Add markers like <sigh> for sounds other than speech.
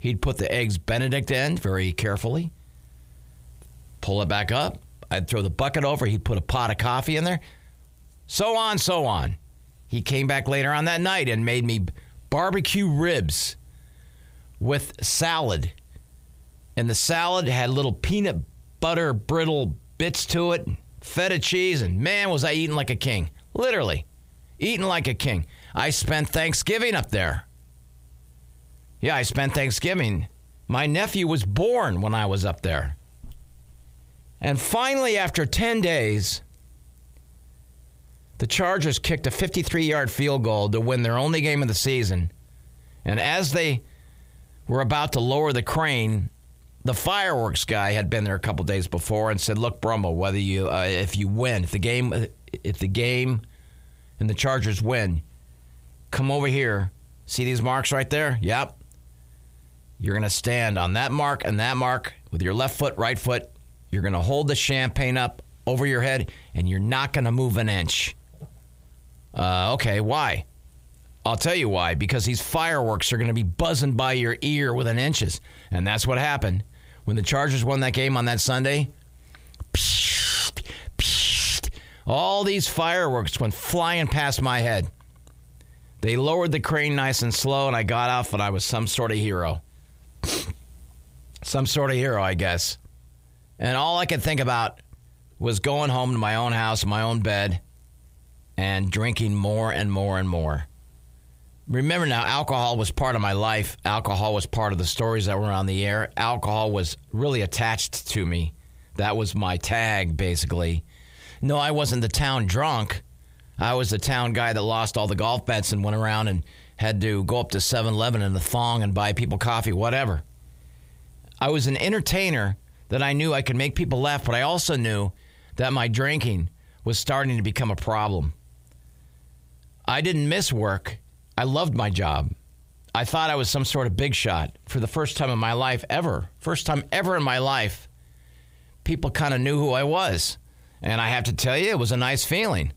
He'd put the eggs Benedict in very carefully, pull it back up. I'd throw the bucket over. He'd put a pot of coffee in there. So on, so on. He came back later on that night and made me barbecue ribs with salad. And the salad had little peanut butter brittle bits to it, feta cheese. And man, was I eating like a king literally eating like a king. I spent Thanksgiving up there. Yeah, I spent Thanksgiving. My nephew was born when I was up there. And finally after 10 days, the Chargers kicked a 53-yard field goal to win their only game of the season. And as they were about to lower the crane, the fireworks guy had been there a couple days before and said, "Look, Brummel, whether you uh, if you win, if the game if the game and the Chargers win. Come over here. See these marks right there? Yep. You're going to stand on that mark and that mark with your left foot, right foot. You're going to hold the champagne up over your head and you're not going to move an inch. Uh, okay. Why? I'll tell you why. Because these fireworks are going to be buzzing by your ear within inches. And that's what happened when the Chargers won that game on that Sunday. All these fireworks went flying past my head. They lowered the crane nice and slow, and I got off, and I was some sort of hero. <laughs> some sort of hero, I guess. And all I could think about was going home to my own house, my own bed, and drinking more and more and more. Remember now, alcohol was part of my life. Alcohol was part of the stories that were on the air. Alcohol was really attached to me. That was my tag, basically no i wasn't the town drunk i was the town guy that lost all the golf bets and went around and had to go up to 7-eleven in the thong and buy people coffee whatever i was an entertainer that i knew i could make people laugh but i also knew that my drinking was starting to become a problem i didn't miss work i loved my job i thought i was some sort of big shot for the first time in my life ever first time ever in my life people kind of knew who i was and I have to tell you, it was a nice feeling.